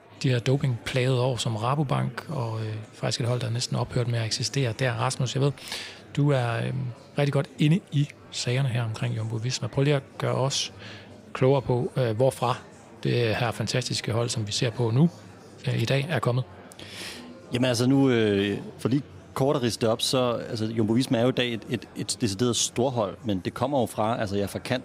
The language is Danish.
de her dopingplagede år som Rabobank, og øh, faktisk et hold, der er næsten ophørt med at eksistere der. Rasmus, jeg ved, du er øh, rigtig godt inde i sagerne her omkring Jumbo. Hvis man prøver lige at gøre os klogere på, øh, hvorfra det her fantastiske hold, som vi ser på nu, øh, i dag, er kommet. Jamen altså nu øh, for lige, kort at riste op, så altså, er jo i dag et, et, et, decideret storhold, men det kommer jo fra, altså jeg fra